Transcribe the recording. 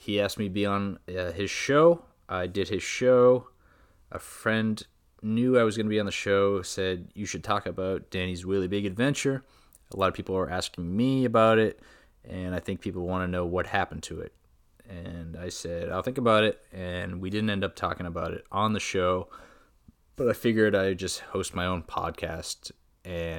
He asked me to be on uh, his show i did his show a friend knew i was going to be on the show said you should talk about danny's really big adventure a lot of people are asking me about it and i think people want to know what happened to it and i said i'll think about it and we didn't end up talking about it on the show but i figured i'd just host my own podcast